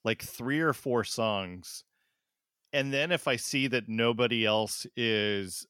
like three or four songs, and then if I see that nobody else is